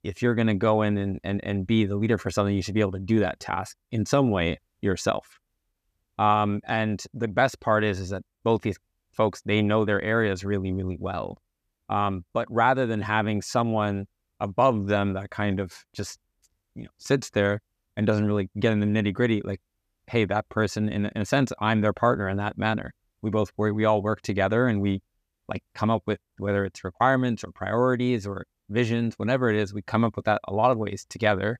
if you're gonna go in and, and, and be the leader for something you should be able to do that task in some way yourself. Um, and the best part is, is that both these folks they know their areas really, really well. Um, but rather than having someone above them that kind of just you know sits there and doesn't really get in the nitty gritty, like, hey, that person in, in a sense, I'm their partner in that manner. We both we, we all work together, and we like come up with whether it's requirements or priorities or visions, whatever it is, we come up with that a lot of ways together,